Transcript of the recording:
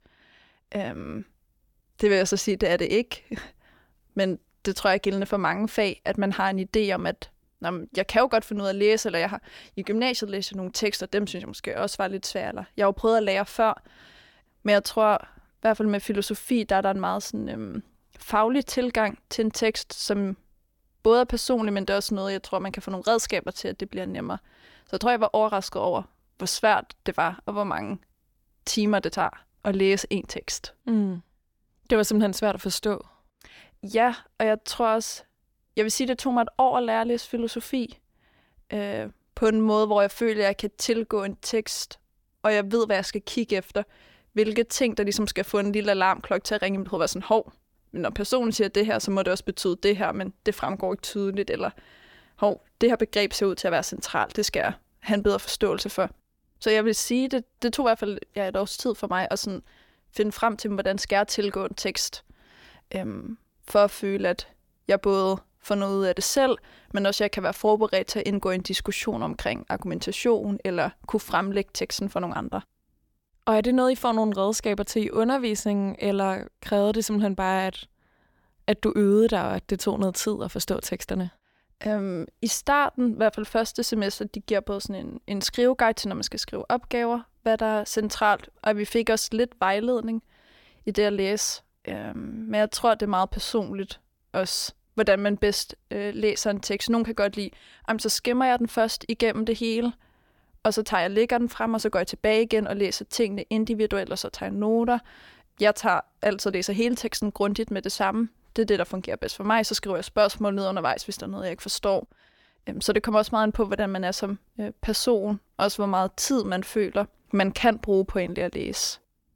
Øh, det vil jeg så sige, det er det ikke. Men det tror jeg gælder for mange fag, at man har en idé om, at jeg kan jo godt finde ud af at læse, eller jeg har i gymnasiet læst nogle tekster, dem synes jeg måske også var lidt svære. Jeg har jo prøvet at lære før, men jeg tror i hvert fald med filosofi, der er der en meget sådan, øh, faglig tilgang til en tekst, som både er personlig, men det er også noget, jeg tror, man kan få nogle redskaber til, at det bliver nemmere. Så jeg tror, jeg var overrasket over, hvor svært det var, og hvor mange timer det tager at læse en tekst. Mm. Det var simpelthen svært at forstå. Ja, og jeg tror også jeg vil sige, det tog mig et år at lære at læse filosofi, øh, på en måde, hvor jeg føler, at jeg kan tilgå en tekst, og jeg ved, hvad jeg skal kigge efter. Hvilke ting, der ligesom skal få en lille alarmklokke til at ringe, på være sådan hov. Men når personen siger det her, så må det også betyde det her, men det fremgår ikke tydeligt. Eller hov, det her begreb ser ud til at være centralt. Det skal jeg have en bedre forståelse for. Så jeg vil sige, at det, det tog i hvert fald ja, et års tid for mig at sådan finde frem til, hvordan skal jeg tilgå en tekst? Øh, for at føle, at jeg både for noget af det selv, men også at jeg kan være forberedt til at indgå i en diskussion omkring argumentation, eller kunne fremlægge teksten for nogle andre. Og er det noget, I får nogle redskaber til i undervisningen, eller kræver det simpelthen bare, at, at du øvede dig, og at det tog noget tid at forstå teksterne? Øhm, I starten, i hvert fald første semester, de giver både sådan en, en skriveguide til, når man skal skrive opgaver, hvad der er centralt, og vi fik også lidt vejledning i det at læse. Øhm, men jeg tror, det er meget personligt også, hvordan man bedst læser en tekst. Nogle kan godt lide, at så skimmer jeg den først igennem det hele, og så tager jeg og lægger den frem, og så går jeg tilbage igen og læser tingene individuelt, og så tager jeg noter. Jeg tager altså læser hele teksten grundigt med det samme. Det er det, der fungerer bedst for mig. Så skriver jeg spørgsmål ned undervejs, hvis der er noget, jeg ikke forstår. Så det kommer også meget ind på, hvordan man er som person, også hvor meget tid man føler, man kan bruge på egentlig at læse.